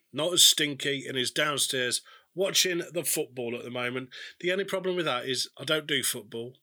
not as stinky and he's downstairs watching the football at the moment. The only problem with that is I don't do football.